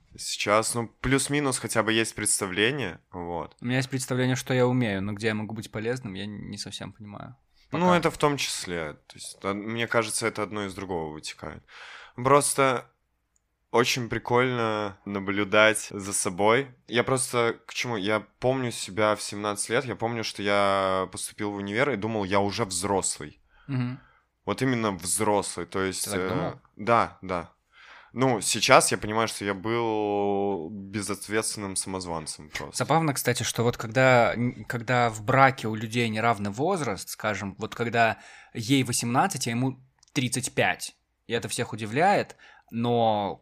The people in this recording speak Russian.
Сейчас, ну, плюс-минус хотя бы есть представление. Вот. У меня есть представление, что я умею, но где я могу быть полезным, я не совсем понимаю. Пока. Ну, это в том числе. То есть, мне кажется, это одно из другого вытекает. Просто... Очень прикольно наблюдать за собой. Я просто... К чему? Я помню себя в 17 лет, я помню, что я поступил в универ, и думал, я уже взрослый. Mm-hmm. Вот именно взрослый, то есть... Ты так э, думал? Да, да. Ну, сейчас я понимаю, что я был безответственным самозванцем просто. Забавно, кстати, что вот когда... Когда в браке у людей неравный возраст, скажем, вот когда ей 18, а ему 35, и это всех удивляет... Но